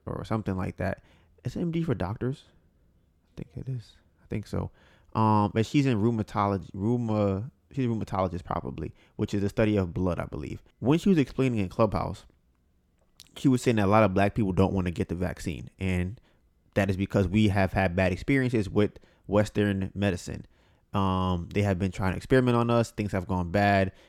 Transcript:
or something like that. Is M.D. for doctors? I think it is. I think so. Um, but she's in rheumatology, rheumatology. She's a rheumatologist probably, which is a study of blood, I believe. When she was explaining in Clubhouse, she was saying that a lot of black people don't want to get the vaccine. And that is because we have had bad experiences with Western medicine. Um, they have been trying to experiment on us, things have gone bad.